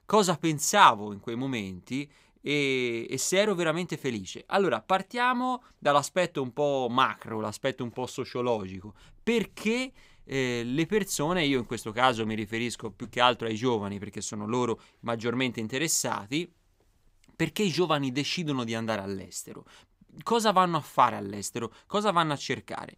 cosa pensavo in quei momenti e, e se ero veramente felice. Allora partiamo dall'aspetto un po' macro, l'aspetto un po' sociologico, perché eh, le persone, io in questo caso mi riferisco più che altro ai giovani perché sono loro maggiormente interessati, perché i giovani decidono di andare all'estero. Cosa vanno a fare all'estero? Cosa vanno a cercare?